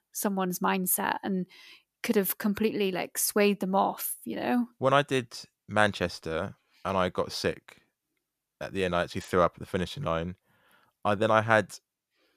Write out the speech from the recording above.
someone's mindset and could have completely like swayed them off you know when i did manchester and I got sick at the end. I actually threw up at the finishing line. And then I had